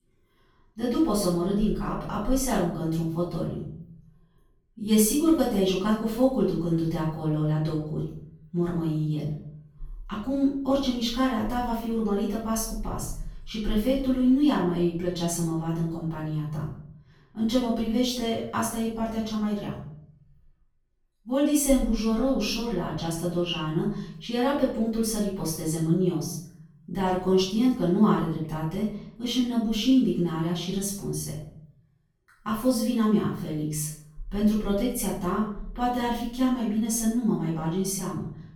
De după o, o din cap, apoi se aruncă într-un fotoliu. E sigur că te-ai jucat cu focul ducându-te acolo la docuri," murmăi el. Acum orice mișcare a ta va fi urmărită pas cu pas și prefectului nu i-ar mai îi plăcea să mă vadă în compania ta. În ce mă privește, asta e partea cea mai rea. Voldi se îmbujoră ușor la această dojană și era pe punctul să riposteze mânios, dar, conștient că nu are dreptate, își înnăbuși indignarea și răspunse. A fost vina mea, Felix. Pentru protecția ta, poate ar fi chiar mai bine să nu mă mai bagi în seamă,